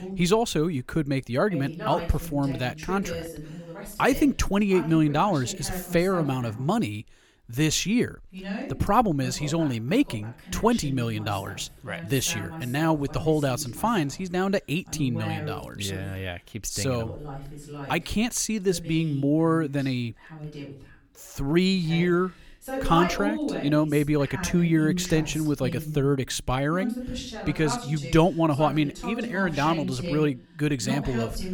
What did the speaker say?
he's also you could make the argument outperformed that contract I think twenty eight million dollars is a fair amount of money this year the problem is he's only making twenty million dollars right. this year and now with the holdouts and fines he's down to eighteen million dollars yeah yeah keeps so them. I can't see this being more than a three year contract you know maybe like a two year extension with like a third expiring because you don't want to hold. i mean even aaron donald is a really good example of